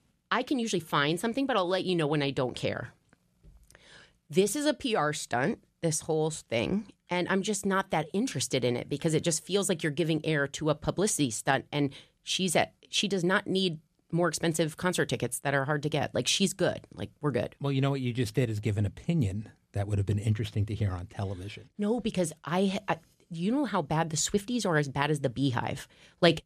I can usually find something, but I'll let you know when I don't care. This is a PR stunt, this whole thing, and I'm just not that interested in it because it just feels like you're giving air to a publicity stunt. And she's at, she does not need. More expensive concert tickets that are hard to get. Like, she's good. Like, we're good. Well, you know what you just did is give an opinion that would have been interesting to hear on television. No, because I, I. You know how bad the Swifties are as bad as the beehive? Like,